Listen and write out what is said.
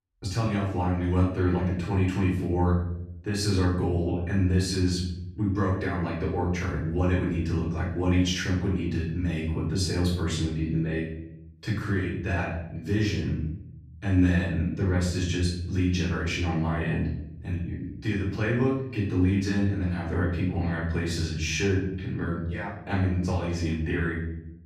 I was telling you offline. We went through like a 2024. This is our goal. And this is, we broke down like the org chart of what it would need to look like, what each truck would need to make, what the salesperson would need to make to create that vision. And then the rest is just lead generation on my end. And you do the playbook, get the leads in, and then have the right people in the right places. It should convert. Yeah. I mean, it's all easy in theory.